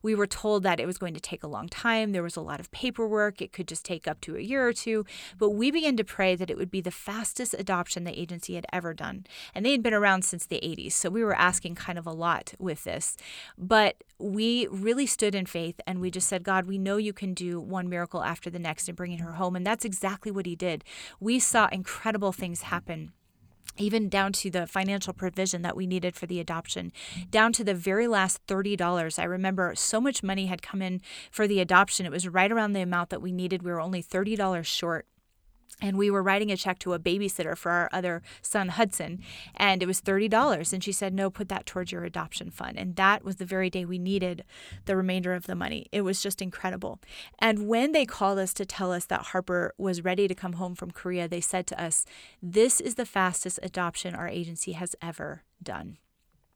we were told that it was going to take a long time. There was a lot of paperwork, it could just take up to a year or two. But we began to pray that it would be the fastest adoption the agency had ever done. And they had been around since the 80s, so we were asking kind of a lot with this. But we really stood in faith and we just said, God, we know you can do one miracle after the next and bringing her home. And that's exactly what He did. We saw incredible things happen, even down to the financial provision that we needed for the adoption, down to the very last $30. I remember so much money had come in for the adoption. It was right around the amount that we needed. We were only $30 short. And we were writing a check to a babysitter for our other son, Hudson, and it was $30. And she said, No, put that towards your adoption fund. And that was the very day we needed the remainder of the money. It was just incredible. And when they called us to tell us that Harper was ready to come home from Korea, they said to us, This is the fastest adoption our agency has ever done.